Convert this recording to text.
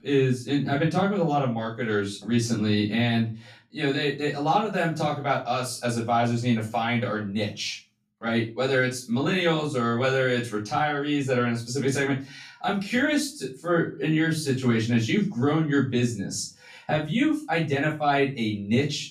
is, in, I've been talking with a lot of marketers recently, and you know, they they a lot of them talk about us as advisors need to find our niche. Right, whether it's millennials or whether it's retirees that are in a specific segment. I'm curious for in your situation, as you've grown your business, have you identified a niche